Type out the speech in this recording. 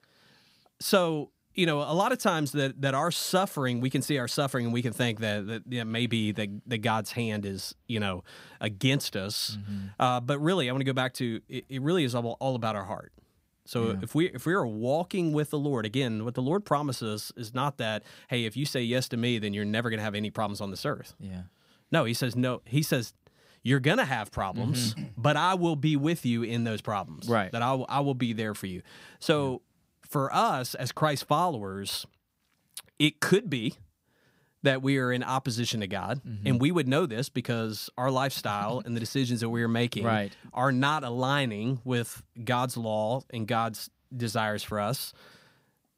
so you know a lot of times that, that our suffering we can see our suffering and we can think that, that you know, maybe that, that god's hand is you know against us mm-hmm. uh, but really i want to go back to it, it really is all, all about our heart so yeah. if we if we are walking with the Lord again, what the Lord promises is not that hey, if you say yes to me, then you're never going to have any problems on this earth. Yeah, no, he says no. He says you're going to have problems, mm-hmm. but I will be with you in those problems. Right, that I w- I will be there for you. So yeah. for us as Christ followers, it could be. That we are in opposition to God. Mm -hmm. And we would know this because our lifestyle and the decisions that we are making are not aligning with God's law and God's desires for us.